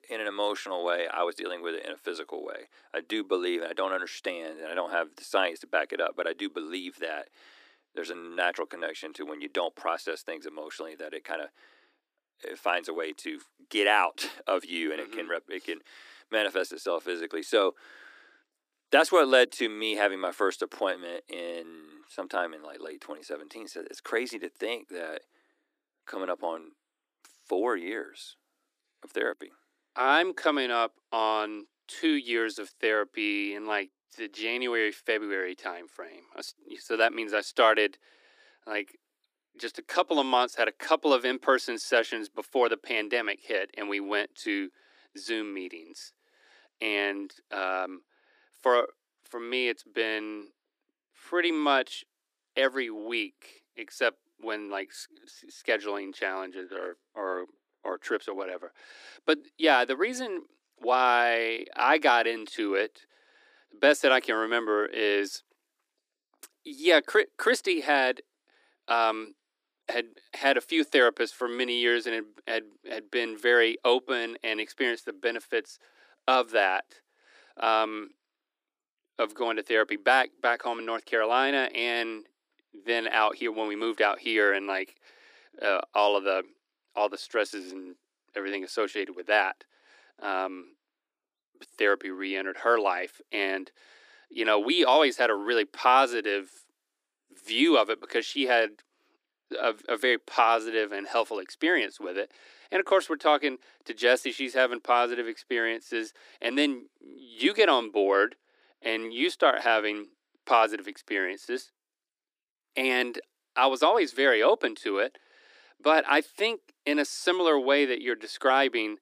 in an emotional way. I was dealing with it in a physical way. I do believe, and I don't understand, and I don't have the science to back it up, but I do believe that there's a natural connection to when you don't process things emotionally, that it kind of it finds a way to get out of you and mm-hmm. it can rep, it can. Manifest itself physically. So that's what led to me having my first appointment in sometime in like late 2017. So it's crazy to think that coming up on four years of therapy. I'm coming up on two years of therapy in like the January, February timeframe. So that means I started like just a couple of months, had a couple of in person sessions before the pandemic hit, and we went to Zoom meetings. And um, for for me, it's been pretty much every week, except when like s- scheduling challenges or, or or trips or whatever. But yeah, the reason why I got into it, the best that I can remember is, yeah, Christy had um, had had a few therapists for many years and had had been very open and experienced the benefits of that um, of going to therapy back back home in north carolina and then out here when we moved out here and like uh, all of the all the stresses and everything associated with that um, therapy re-entered her life and you know we always had a really positive view of it because she had a, a very positive and helpful experience with it and of course, we're talking to Jessie. She's having positive experiences. And then you get on board and you start having positive experiences. And I was always very open to it. But I think, in a similar way that you're describing,